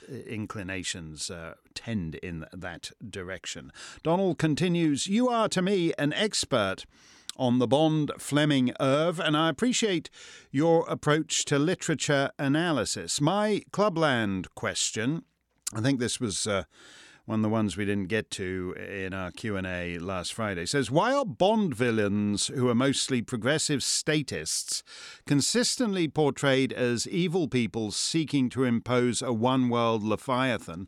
inclinations uh, tend in that direction. Donald continues. You are to me an expert. On the Bond, Fleming, Irv, and I appreciate your approach to literature analysis. My Clubland question—I think this was uh, one of the ones we didn't get to in our Q and A last Friday—says: Why are Bond villains, who are mostly progressive statists, consistently portrayed as evil people seeking to impose a one-world leviathan,